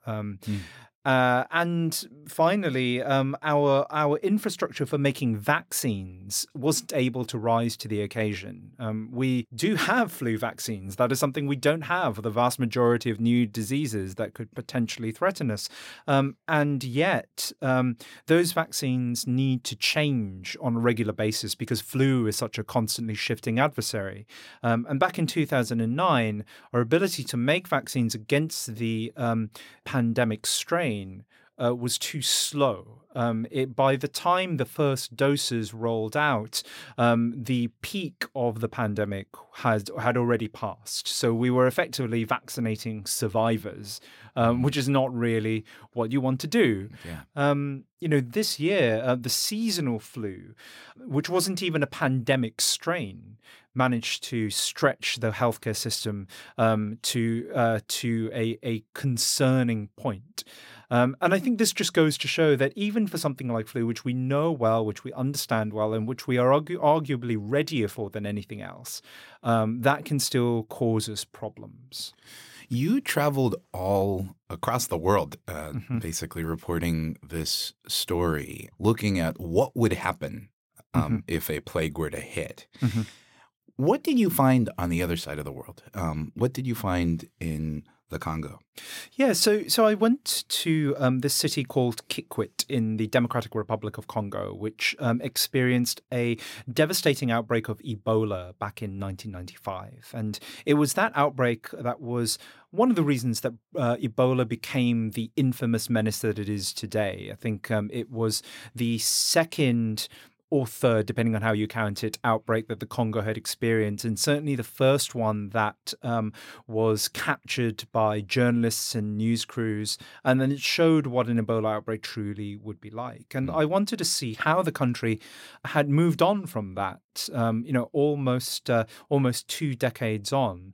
Um, mm. Uh, and finally, um, our our infrastructure for making vaccines wasn't able to rise to the occasion. Um, we do have flu vaccines. That is something we don't have for the vast majority of new diseases that could potentially threaten us. Um, and yet, um, those vaccines need to change on a regular basis because flu is such a constantly shifting adversary. Um, and back in two thousand and nine, our ability to make vaccines against the um, pandemic strain. Uh, was too slow. Um, it, by the time the first doses rolled out, um, the peak of the pandemic had had already passed. So we were effectively vaccinating survivors, um, which is not really what you want to do. Yeah. Um, you know, this year uh, the seasonal flu, which wasn't even a pandemic strain, managed to stretch the healthcare system um, to uh, to a a concerning point. Um, and I think this just goes to show that even for something like flu, which we know well, which we understand well, and which we are argu- arguably readier for than anything else, um, that can still cause us problems. You traveled all across the world, uh, mm-hmm. basically reporting this story, looking at what would happen um, mm-hmm. if a plague were to hit. Mm-hmm. What did you find on the other side of the world? Um, what did you find in? The Congo? Yeah, so so I went to um, this city called Kikwit in the Democratic Republic of Congo, which um, experienced a devastating outbreak of Ebola back in 1995. And it was that outbreak that was one of the reasons that uh, Ebola became the infamous menace that it is today. I think um, it was the second. Or third, depending on how you count it, outbreak that the Congo had experienced. And certainly the first one that um, was captured by journalists and news crews. And then it showed what an Ebola outbreak truly would be like. And mm. I wanted to see how the country had moved on from that. Um, you know, almost uh, almost two decades on.